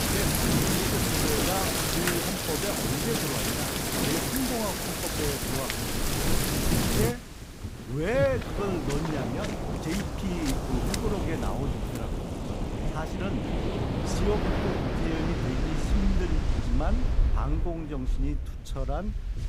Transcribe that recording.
비례대표제가 우리 헌법에 언제 들어왔냐 제 (3공화국) 헌법에 들어왔거든요 그때 왜 그걸 넣냐면 (JP) 그 회고록에 나오더라고요 사실은 지역구 국회의원이 되기 힘들지만 반공정신이 투철한